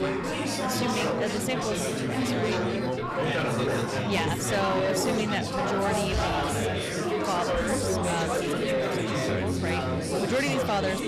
Assuming uh, the sample is in the U.S., right? Yeah. Yes. So assuming that majority of these fathers um, since it is heterosexual couples right majority of these fathers